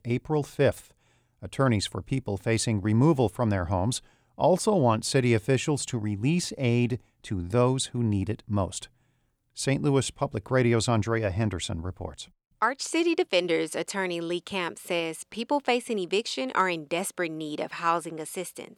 april 5th. Attorneys for people facing removal from their homes also want city officials to release aid to those who need it most. St. Louis Public Radio's Andrea Henderson reports. Arch City Defender's Attorney Lee Camp says people facing eviction are in desperate need of housing